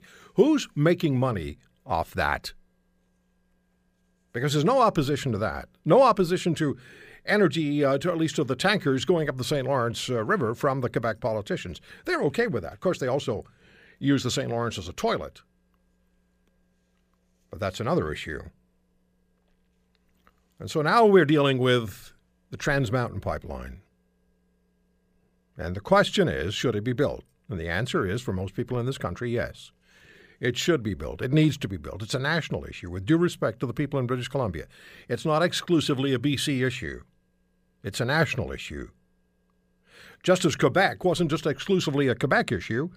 who's making money off that? Because there's no opposition to that, no opposition to energy, uh, to at least to the tankers going up the Saint Lawrence uh, River from the Quebec politicians. They're okay with that. Of course, they also use the Saint Lawrence as a toilet, but that's another issue. And so now we're dealing with the Trans Mountain Pipeline, and the question is, should it be built? And the answer is, for most people in this country, yes. It should be built. It needs to be built. It's a national issue. With due respect to the people in British Columbia, it's not exclusively a BC issue. It's a national issue, just as Quebec wasn't just exclusively a Quebec issue.